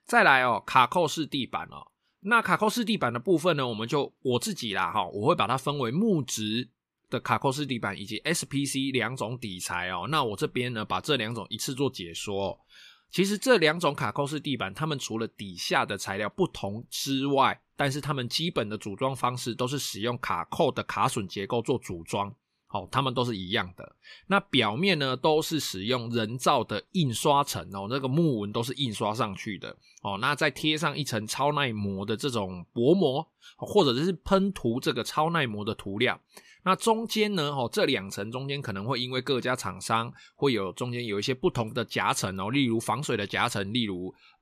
再来哦、喔，卡扣式地板哦、喔，那卡扣式地板的部分呢，我们就我自己啦哈、喔，我会把它分为木植。的卡扣式地板以及 SPC 两种底材哦，那我这边呢把这两种一次做解说。其实这两种卡扣式地板，它们除了底下的材料不同之外，但是它们基本的组装方式都是使用卡扣的卡榫结构做组装。哦，他们都是一样的。那表面呢，都是使用人造的印刷层哦，那个木纹都是印刷上去的哦。那再贴上一层超耐磨的这种薄膜，或者就是喷涂这个超耐磨的涂料。那中间呢，哦，这两层中间可能会因为各家厂商会有中间有一些不同的夹层哦，例如防水的夹层，例如